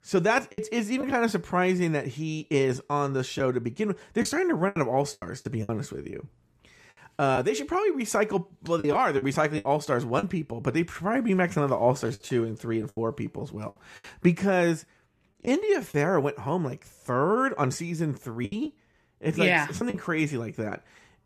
so that's it's, it's even kind of surprising that he is on the show to begin with they're starting to run out of all-stars to be honest with you uh, they should probably recycle. Well, they are. They're recycling All Stars one people, but they probably be maxing of the All Stars two and three and four people as well. Because India Farah went home like third on season three. It's like yeah. something crazy like that.